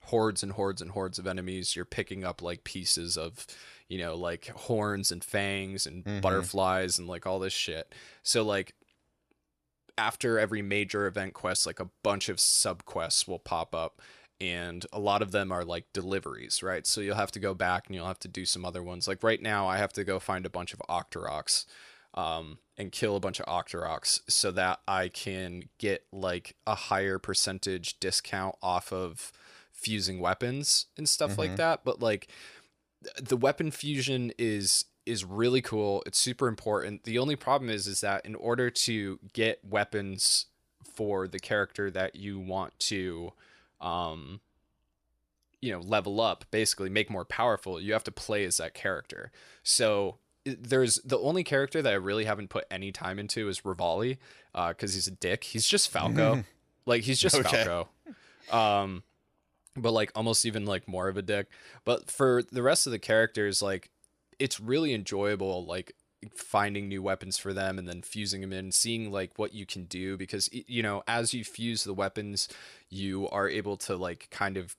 hordes and hordes and hordes of enemies, you're picking up like pieces of you know, like horns and fangs and mm-hmm. butterflies and like all this shit. So, like, after every major event quest, like a bunch of sub quests will pop up. And a lot of them are like deliveries, right? So you'll have to go back and you'll have to do some other ones. Like right now I have to go find a bunch of Octoroks, um, and kill a bunch of Octoroks so that I can get like a higher percentage discount off of fusing weapons and stuff mm-hmm. like that. But like the weapon fusion is is really cool. It's super important. The only problem is is that in order to get weapons for the character that you want to um you know level up basically make more powerful you have to play as that character so there's the only character that i really haven't put any time into is Rivali uh cuz he's a dick he's just Falco like he's just okay. Falco um but like almost even like more of a dick but for the rest of the characters like it's really enjoyable like finding new weapons for them and then fusing them in seeing like what you can do because you know as you fuse the weapons you are able to like kind of